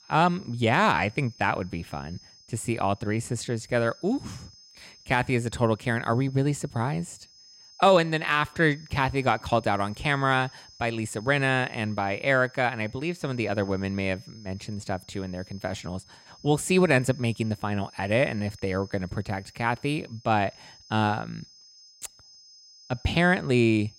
Um, yeah, I think that would be fun to see all three sisters together. Oof. Kathy is a total Karen. Are we really surprised? Oh, and then after Kathy got called out on camera by Lisa Rinna and by Erica, and I believe some of the other women may have mentioned stuff too in their confessionals, we'll see what ends up making the final edit and if they are going to protect Kathy. But um, apparently,